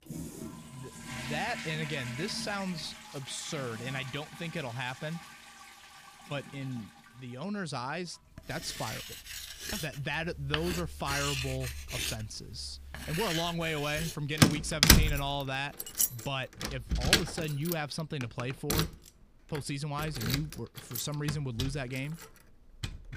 Th- that and again this sounds absurd and i don't think it'll happen but in the owner's eyes that's fireable yeah. that that those are fireable offenses and we're a long way away from getting to week 17 and all of that but if all of a sudden you have something to play for Postseason wise, and you were for some reason would lose that game.